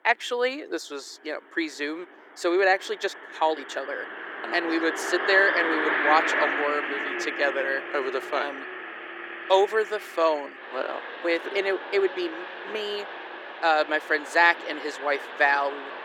Actually, this was you know pre-Zoom, so we would actually just call each other. And we would sit there and we would watch a horror movie together over the phone. Um, over the phone, wow. With good. and it, it would be me, uh, my friend Zach and his wife Val. We would